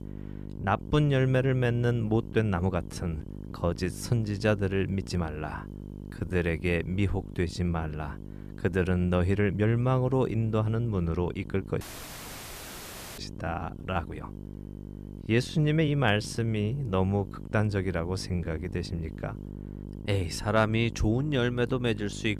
나쁜 열매를 맺는 못된 나무 같은 거짓 선지자들을 믿지 말라. 그들에게 미혹되지 말라. 그들은 너희를 멸망으로 인도하는 문으로 이끌 것이다라고요. 예수님의 이 말씀이 너무 극단적이라고 생각이 되십니까? 에이, 사람이 좋은 열매도 맺을 수